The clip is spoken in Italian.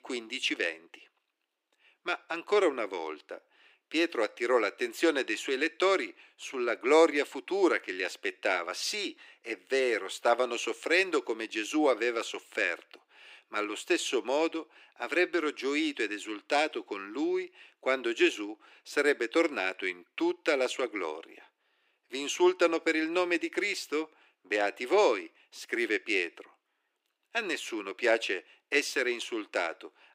15:20. Ma ancora una volta, Pietro attirò l'attenzione dei suoi lettori sulla gloria futura che li aspettava. Sì, è vero, stavano soffrendo come Gesù aveva sofferto, ma allo stesso modo avrebbero gioito ed esultato con lui quando Gesù sarebbe tornato in tutta la sua gloria. Vi insultano per il nome di Cristo? Beati voi, scrive Pietro. A nessuno piace essere insultato,